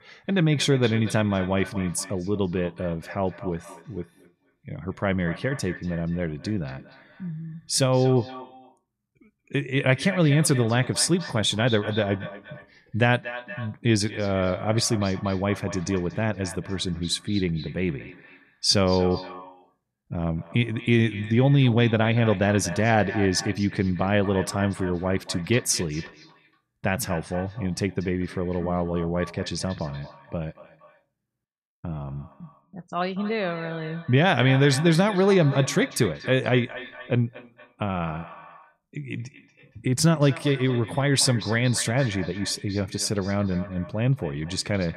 and to make sure that anytime my wife needs a little bit of help with with you know her primary caretaking that i'm there to do that mm-hmm. so I can't really answer the lack of sleep question either. that is uh, obviously my my wife had to deal with that as the person who's feeding the baby. So um, it, it, the only way that I handle that as a dad is if you can buy a little time for your wife to get sleep. That's helpful. You know, take the baby for a little while while your wife catches up on it. But um, that's all you can do, really. Yeah, I mean, there's there's not really a, a trick to it. I, I and uh. It, it's not like it requires some grand strategy that you you have to sit around and, and plan for. You just kind of